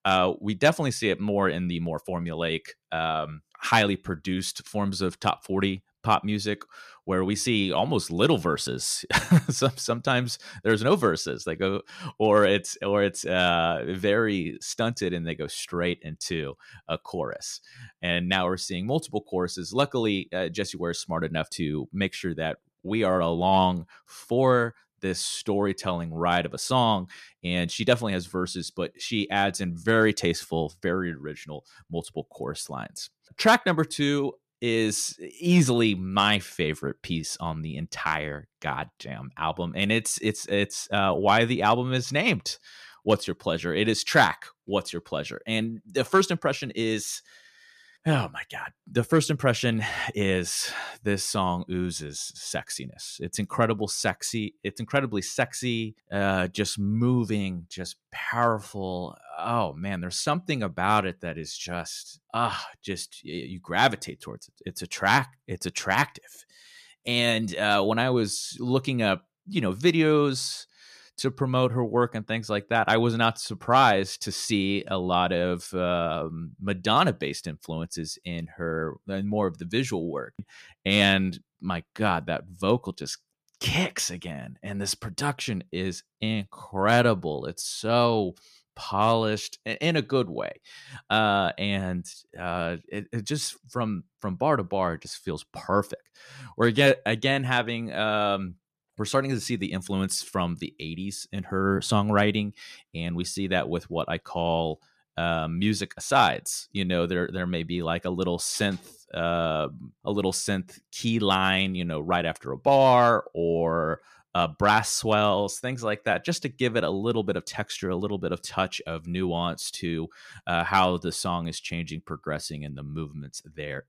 we definitely see it more in the more formulaic, um, highly produced forms of top forty pop music, where we see almost little verses. Sometimes there's no verses. They go, or it's, or it's uh, very stunted, and they go straight into a chorus. And now we're seeing multiple choruses. Luckily, uh, Jesse Ware is smart enough to make sure that we are along for this storytelling ride of a song and she definitely has verses but she adds in very tasteful very original multiple chorus lines. Track number 2 is easily my favorite piece on the entire goddamn album and it's it's it's uh why the album is named. What's your pleasure? It is track What's your pleasure. And the first impression is Oh my God. The first impression is this song oozes sexiness. It's incredible. Sexy. It's incredibly sexy. Uh, just moving, just powerful. Oh man. There's something about it that is just, ah, uh, just you gravitate towards it. It's a attract- It's attractive. And, uh, when I was looking up, you know, videos, to promote her work and things like that i was not surprised to see a lot of uh, madonna based influences in her and more of the visual work and my god that vocal just kicks again and this production is incredible it's so polished in a good way uh, and uh, it, it just from from bar to bar it just feels perfect or again again having um we're starting to see the influence from the 80s in her songwriting and we see that with what i call uh, music asides you know there there may be like a little synth uh, a little synth key line you know right after a bar or a uh, brass swells things like that just to give it a little bit of texture a little bit of touch of nuance to uh, how the song is changing progressing and the movements